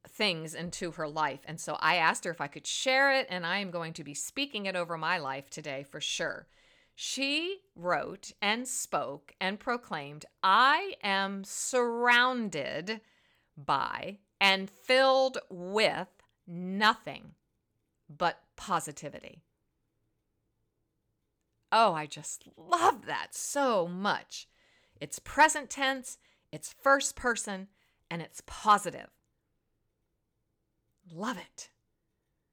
things into her life. And so I asked her if I could share it, and I am going to be speaking it over my life today for sure. She wrote and spoke and proclaimed, I am surrounded by and filled with nothing but positivity. Oh, I just love that so much. It's present tense, it's first person, and it's positive. Love it.